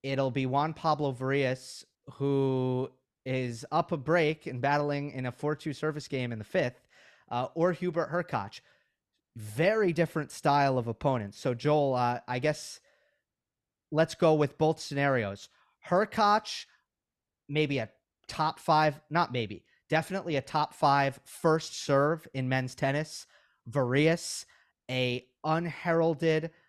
It'll be Juan Pablo Varias who is up a break and battling in a 4-2 service game in the fifth, uh, or Hubert Hurkacz. Very different style of opponent. So Joel, uh, I guess let's go with both scenarios. Hurkacz, maybe a top five, not maybe, definitely a top five first serve in men's tennis. Varias, a unheralded